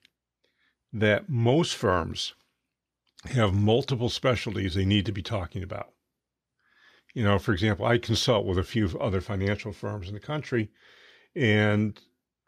that most firms have multiple specialties they need to be talking about. You know, for example, I consult with a few other financial firms in the country. And